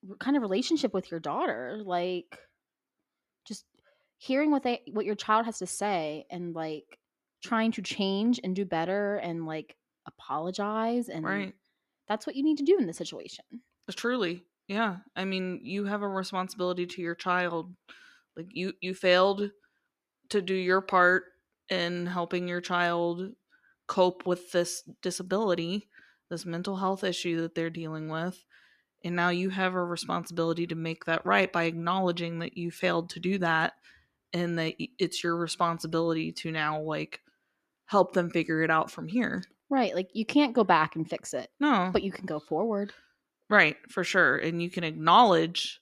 kind of relationship with your daughter. Like, hearing what they, what your child has to say and like trying to change and do better and like apologize and right. that's what you need to do in the situation it's truly yeah i mean you have a responsibility to your child like you, you failed to do your part in helping your child cope with this disability this mental health issue that they're dealing with and now you have a responsibility to make that right by acknowledging that you failed to do that and that it's your responsibility to now like help them figure it out from here. Right. Like you can't go back and fix it. No. But you can go forward. Right. For sure. And you can acknowledge